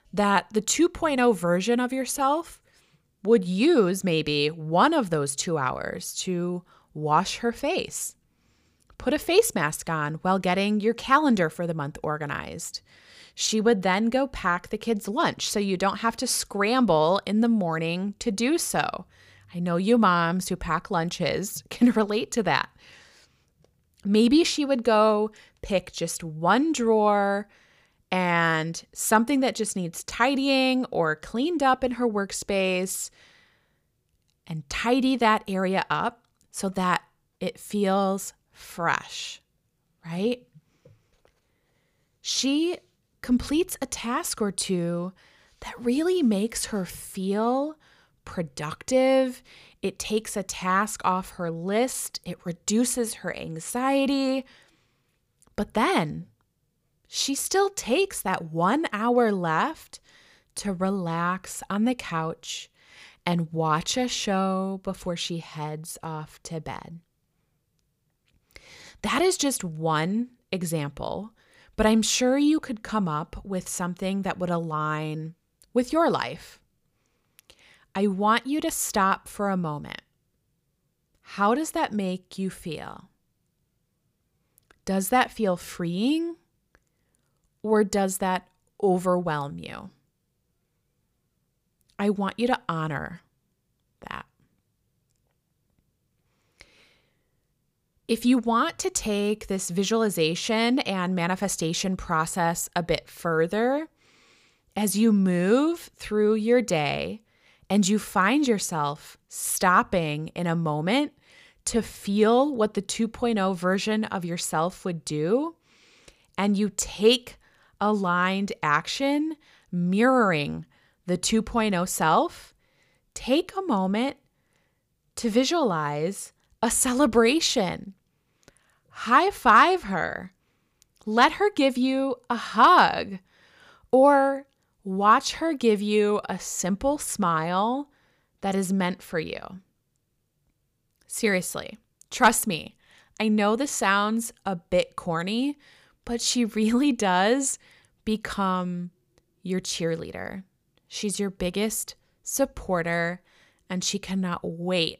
that the 2.0 version of yourself would use maybe one of those two hours to wash her face, put a face mask on while getting your calendar for the month organized. She would then go pack the kids' lunch so you don't have to scramble in the morning to do so. I know you moms who pack lunches can relate to that. Maybe she would go pick just one drawer and something that just needs tidying or cleaned up in her workspace and tidy that area up so that it feels fresh, right? She completes a task or two that really makes her feel. Productive, it takes a task off her list, it reduces her anxiety. But then she still takes that one hour left to relax on the couch and watch a show before she heads off to bed. That is just one example, but I'm sure you could come up with something that would align with your life. I want you to stop for a moment. How does that make you feel? Does that feel freeing or does that overwhelm you? I want you to honor that. If you want to take this visualization and manifestation process a bit further as you move through your day, and you find yourself stopping in a moment to feel what the 2.0 version of yourself would do and you take aligned action mirroring the 2.0 self take a moment to visualize a celebration high five her let her give you a hug or Watch her give you a simple smile that is meant for you. Seriously, trust me. I know this sounds a bit corny, but she really does become your cheerleader. She's your biggest supporter, and she cannot wait